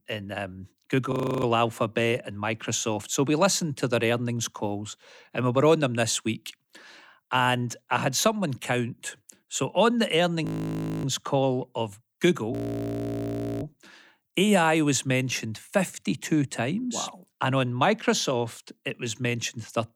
in. Um, Google Alphabet and Microsoft. So we listened to their earnings calls and we were on them this week. And I had someone count. So on the earnings call of Google, AI was mentioned 52 times. Wow. And on Microsoft, it was mentioned